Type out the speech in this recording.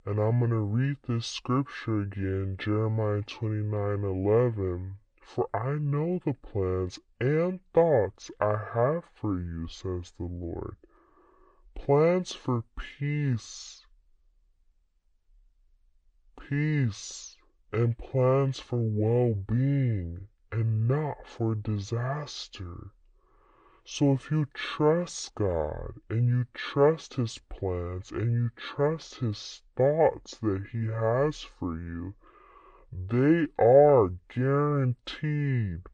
And I'm going to read this scripture again, Jeremiah 29 11. For I know the plans and thoughts I have for you, says the Lord. Plans for peace, peace, and plans for well being, and not for disaster. So if you trust God and you trust his plans and you trust his thoughts that he has for you, they are guaranteed